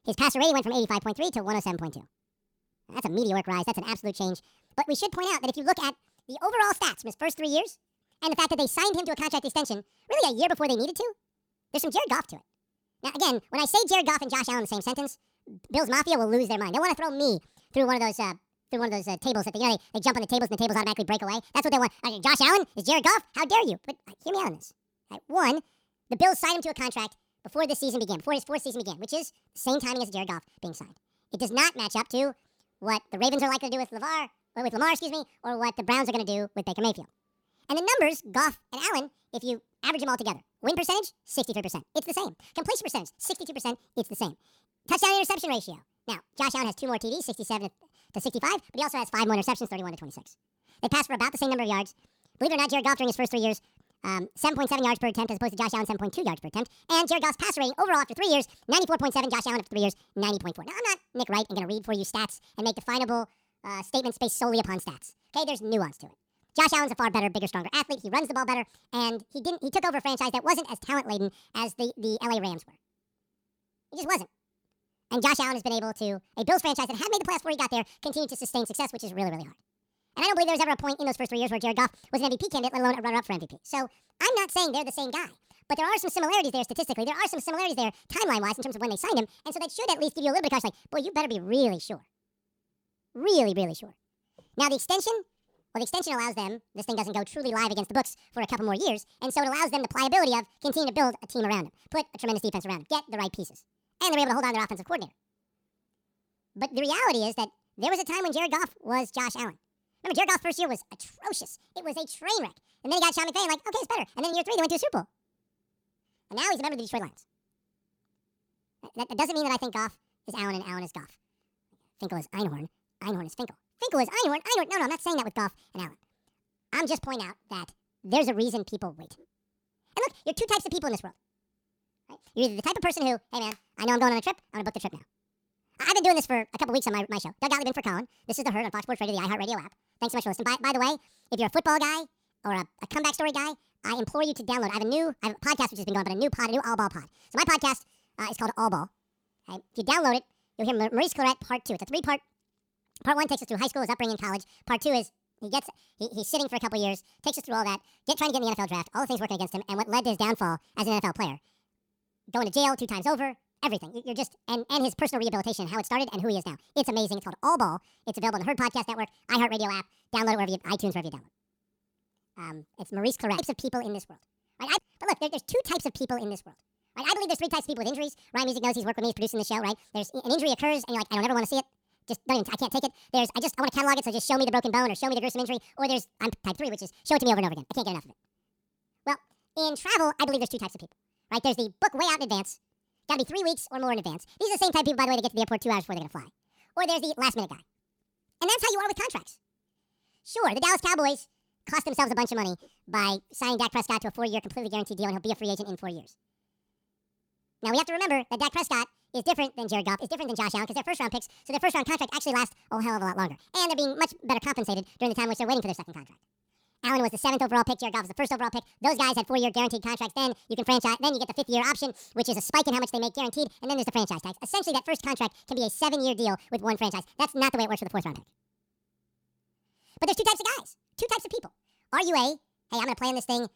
his passer rating went from 85.3 to 107.2 that's a meteoric rise. That's an absolute change. But we should point out that if you look at the overall stats from his first three years and the fact that they signed him to a contract extension really a year before they needed to, there's some Jared Goff to it. Now, again, when I say Jared Goff and Josh Allen the same sentence, Bills Mafia will lose their mind. They'll want to throw me through one of those. Uh, through one of those uh, tables that they, you know they they jump on the tables and the tables automatically break away that's what they want uh, Josh Allen is Jared Goff how dare you but uh, hear me out on this I right. one the bills signed him to a contract before this season began before his fourth season began which is the same timing as Jared Goff being signed it does not match up to what the ravens are likely to do with Levar, with Lamar excuse me or, what the Browns are gonna do with Baker Mayfield. And the numbers, Goff and Allen, if you average them all together, win percentage, 63%. It's the same. Completion percentage, 62%. It's the same. Touchdown interception ratio. Now, Josh Allen has two more TDs, 67 to 65, but he also has five more interceptions, 31 to 26. They've passed for about the same number of yards. Believe it or not, Jared Goff, during his first three years, um, 7.7 yards per attempt, as opposed to Josh Allen, 7.2 yards per attempt. And Jared Goff's passer rating overall after three years, 94.7. Josh Allen after three years, 90.4. Now, I'm not Nick Wright and going to read for you stats and make definable uh, statements based solely upon stats. Okay, there's nuance to it. Josh Allen's a far better, bigger, stronger athlete. He runs the ball better and he didn't he took over a franchise that wasn't as talent laden as the the la rams were he just wasn't and josh allen has been able to a bills franchise that had made the playoffs before he got there continue to sustain success which is really really hard and i don't believe there was ever a point in those first three years where jared goff was an mvp candidate let alone a runner-up for mvp so i'm not saying they're the same guy but there are some similarities there statistically. There are some similarities there timeline-wise in terms of when they signed him. And so that should at least give you a little bit of caution. Like, boy, you better be really sure. Really, really sure. Now the extension, well, the extension allows them, this thing doesn't go truly live against the books for a couple more years. And so it allows them the pliability of continuing to build a team around them. Put a tremendous defense around him. Get the right pieces, and they were able to hold on to their offensive coordinator. But the reality is that there was a time when Jared Goff was Josh Allen. Remember, Jared Goff's first year was atrocious; it was a train wreck. And then he got Sean McVay, and like, okay, it's better. And then in year three, they went to a Super Bowl. And now he's a member of the Detroit Lions. That, that doesn't mean that I think Goff is Allen and Allen is Goff. Finkel is Einhorn. Einhorn is Finkel. Finkel is Einhorn. Einhorn. No, no, I'm not saying that with Goff and Allen. I'm just pointing out that there's a reason people wait. And look, you're two types of people in this world. Right? You're either the type of person who, hey man, I know I'm going on a trip. I want to book the trip now i've been doing this for a couple weeks on my my show doug gottlieb been for colin this is the herd on fox sports radio the iHeartRadio app thanks so much for listening by by the way if you're a football guy or a, a comeback story guy i implore you to download i have a new i have a podcast which has been going on, but a new pod a new all ball pod so my podcast uh, is called all ball okay. if you download it you'll hear maurice claret part two it's a three part part one takes us through high school his upbringing in college part two is he gets he, he's sitting for a couple of years takes us through all that get trying to get in the nfl draft all the things working against him and what led to his downfall as an nfl player going to jail two times over everything you, you're just and and his personal rehabilitation and how it started and who he is now it's amazing it's called all ball it's available on the herd podcast network iheartradio app download it wherever you itunes wherever you download Um, it's maurice claret types of people in this world All right i but look there, there's two types of people in this world All right i believe there's three types of people with injuries ryan music knows he's worked with me he's producing this show right there's an injury occurs and you're like i don't ever want to see it just don't even t- i can't take it there's i just i want to catalog it so just show me the broken bone or show me the gruesome injury or there's I'm type three, which is show it to me over and over again. I can't get enough of it. Well, in travel, I believe there's two types of people, right? There's the book way out in advance, got to be three weeks or more in advance. These are the same type of people, by the way, that get to the airport two hours before they're going to fly. Or there's the last minute guy. And that's how you are with contracts. Sure, the Dallas Cowboys cost themselves a bunch of money by. Signing Dak Prescott to a four-year, completely guaranteed deal, and he'll be a free agent in four years. Now we have to remember that Dak Prescott is different than Jared Goff, is different than Josh Allen, because their first-round picks, so their first-round contract actually lasts a oh, hell of a lot longer, and they're being much better compensated during the time in which they're waiting for their second contract. Allen was the seventh overall pick. Jared Goff is the first overall pick. Those guys had four-year guaranteed contracts. Then you can franchise. Then you get the fifth-year option, which is a spike in how much they make guaranteed. And then there's the franchise tax. Essentially, that first contract can be a seven-year deal with one franchise. That's not the way it works with a fourth-round pick. But there's two types of guys, two types of people. Are you a hey? I'm going to plan this thing.